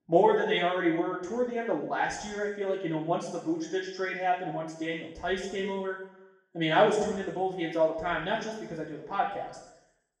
more than they already were. Toward the end of last year, I feel like, you know, once the Vucevic trade happened, once Daniel Tice came over, I mean, I was tuned into Bulls games all the time, not just because I do the podcast,